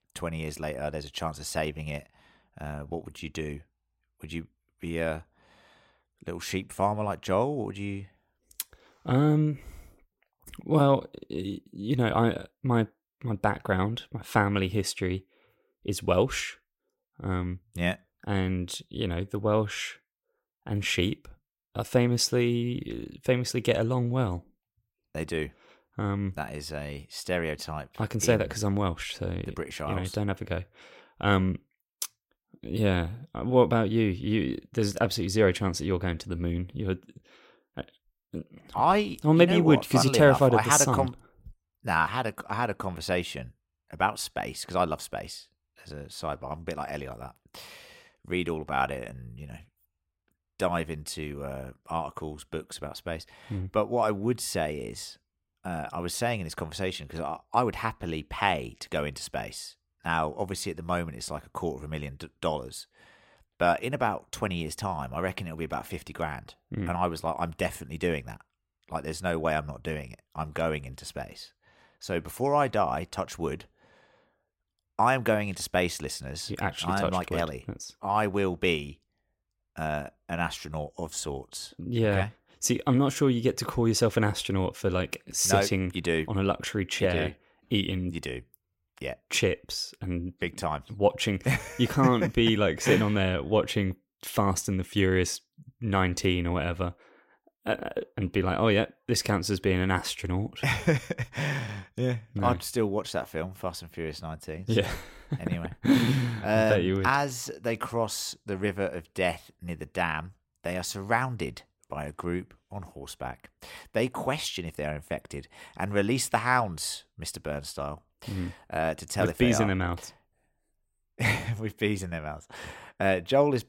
twenty years later, there's a chance of saving it. Uh, what would you do? Would you be a little sheep farmer like Joel? Or would you? Um. Well, you know, I my my background, my family history, is Welsh. Um, yeah. And you know, the Welsh and sheep are famously famously get along well. They do. Um. That is a stereotype. I can say that because I'm Welsh. So the British Isles you know, don't have a go. Um. Yeah. What about you? You there's absolutely zero chance that you're going to the moon. You're. I well, maybe you, know you would because you're terrified enough, of I the had sun. Com- now nah, I had a I had a conversation about space because I love space as a sidebar. I'm a bit like Ellie like that. Read all about it and you know dive into uh, articles, books about space. Mm. But what I would say is uh, I was saying in this conversation because I, I would happily pay to go into space. Now obviously at the moment it's like a quarter of a million d- dollars but in about 20 years time i reckon it'll be about 50 grand mm. and i was like i'm definitely doing that like there's no way i'm not doing it i'm going into space so before i die touch wood i am going into space listeners i'm like wood. ellie That's- i will be uh, an astronaut of sorts yeah okay? see i'm not sure you get to call yourself an astronaut for like sitting no, you do. on a luxury chair you eating you do yeah, chips and big time watching. You can't be like sitting on there watching Fast and the Furious 19 or whatever uh, and be like, Oh, yeah, this counts as being an astronaut. yeah, no. I'd still watch that film, Fast and Furious 19. So, yeah, anyway, um, as they cross the river of death near the dam, they are surrounded. By a group on horseback, they question if they are infected and release the hounds. Mister Burnstyle mm-hmm. uh, to tell We've if bees, they in are. Them out. bees in their mouths with uh, bees in their mouths. Joel is